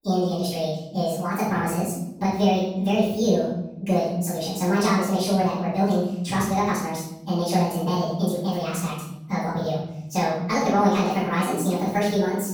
in the industry is lots of promises but very, very few good solutions. So my job is to make sure that we're building trust with our customers and make sure that it's embedded into every aspect of what we do. So I look at the role in kind of different horizons. You know, for the first few months,